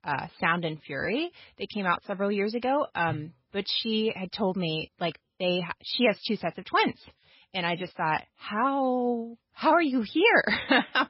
uh, "Sound and Fury" that came out several years ago. Um, but she had told me like they ha- she has two sets of twins, and I just thought how how are you here? are yeah,